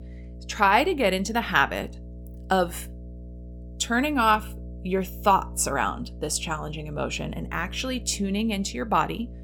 Try to get into the habit of turning off your thoughts around this challenging emotion and actually tuning into your body,